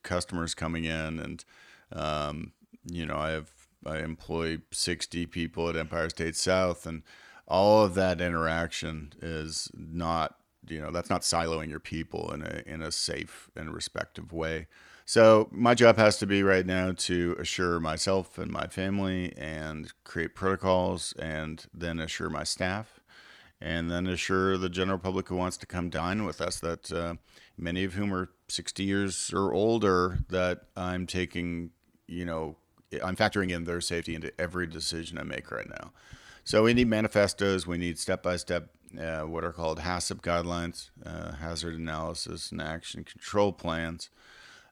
customers coming in. And, um, you know, I, have, I employ 60 people at Empire State South. And all of that interaction is not, you know, that's not siloing your people in a, in a safe and respective way. So my job has to be right now to assure myself and my family and create protocols and then assure my staff. And then assure the general public who wants to come dine with us that uh, many of whom are 60 years or older, that I'm taking, you know, I'm factoring in their safety into every decision I make right now. So we need manifestos, we need step by step, what are called HACCP guidelines, uh, hazard analysis and action control plans